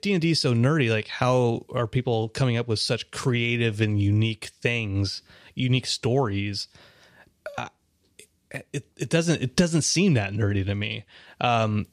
D anD D is so nerdy, like how are people coming up with such creative and unique things, unique stories? it it doesn't it doesn't seem that nerdy to me um